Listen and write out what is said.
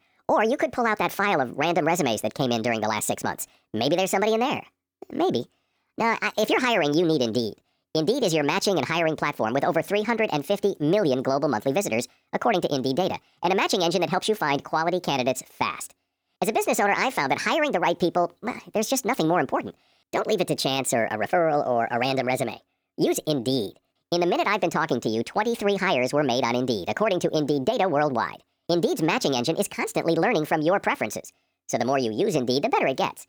Or you could pull out that file of random resumes that came in during the last six months. Maybe there's somebody in there. Maybe. Now, I, if you're hiring, you need Indeed. Indeed is your matching and hiring platform with over 350 million global monthly visitors. According to Indeed data, and a matching engine that helps you find quality candidates fast. As a business owner, I've found that hiring the right people—well, there's just nothing more important. Don't leave it to chance or a referral or a random resume. Use Indeed. In the minute I've been talking to you, 23 hires were made on Indeed, according to Indeed data worldwide. Indeed's matching engine is constantly learning from your preferences. So the more you use Indeed, the better it gets.